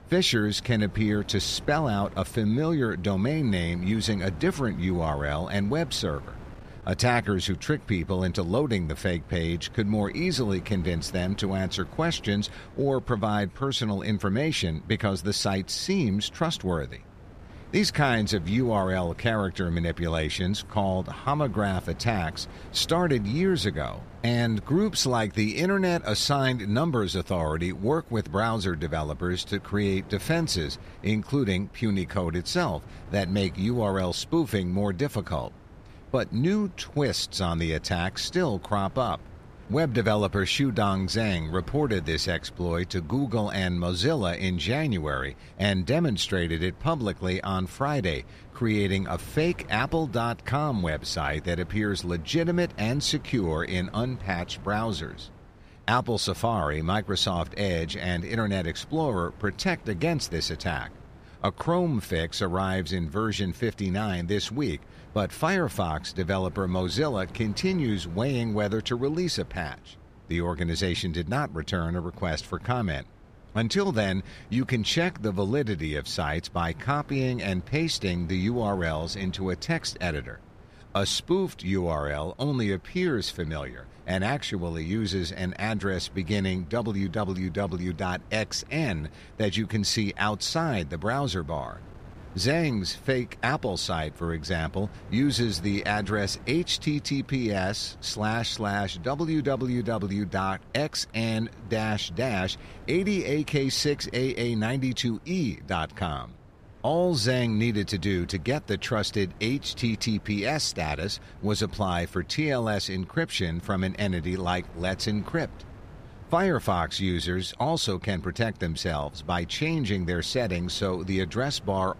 Fishers can appear to spell out a familiar domain name using a different URL and web server. Attackers who trick people into loading the fake page could more easily convince them to answer questions or provide personal information because the site seems trustworthy. These kinds of URL character manipulations called homograph attacks started years ago and groups like the Internet Assigned Numbers Authority work with browser developers to create defenses including punycode itself that make URL spoofing more difficult but new twists on the attack still crop up Web developer Xu Zhang reported this exploit to Google and Mozilla in January and demonstrated it publicly on Friday, creating a fake Apple.com website that appears legitimate and secure in unpatched browsers. Apple Safari, Microsoft Edge, and Internet Explorer protect against this attack. A Chrome fix arrives in version 59 this week, but Firefox developer Mozilla continues weighing whether to release a patch. The organization did not return a request for comment. Until then, you can check the validity of sites by copying and pasting the URLs into a text editor. A spoofed URL only appears familiar and actually uses an address beginning www.xn that you can see outside the browser bar. Zhang's fake Apple site, for example, uses the address https://www.xn-80ak6aa92e.com all zhang needed to do to get the trusted https status was apply for tls encryption from an entity like let's encrypt firefox users also can protect themselves by changing their settings so the address bar